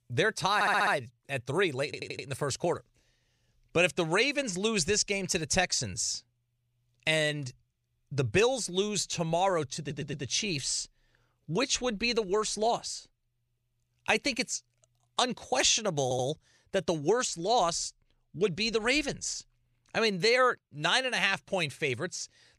They're tied at three late in the first quarter. But if the Ravens lose this game to the Texans and the Bills lose tomorrow to the Chiefs, which would be the worst loss? I think it's unquestionable that the worst loss would be the Ravens. I mean, they're nine and a half point favorites,